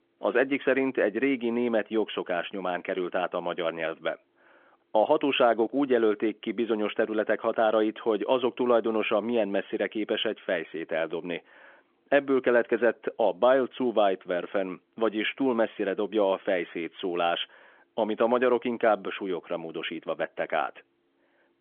Az egyik szerint egy régi német jogszokás nyomán került át a magyar nyelvbe. A hatóságok úgy jelölték ki bizonyos területek határait, hogy azok tulajdonosa milyen messzire képes egy fejszét eldobni. Ebből keletkezett a Bile zu werfen", vagyis túl messzire dobja a fejszét szólás, amit a magyarok inkább súlyokra módosítva vettek át.